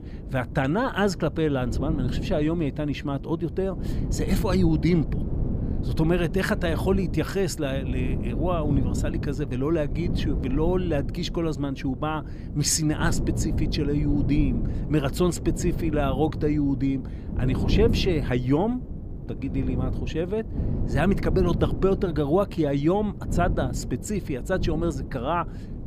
והטענה אז כלפי לנצמן, ואני חושב שהיום היא הייתה נשמעת עוד יותר, זה איפה היהודים פה? זאת אומרת, איך אתה יכול להתייחס לא, לאירוע אוניברסלי כזה, ולא להגיד, ולא להדגיש כל הזמן שהוא בא משנאה ספציפית של היהודים, מרצון ספציפי להרוג את היהודים? אני חושב שהיום, תגידי לי מה את חושבת, זה היה מתקבל עוד הרבה יותר גרוע, כי היום הצד הספציפי, הצד שאומר זה קרה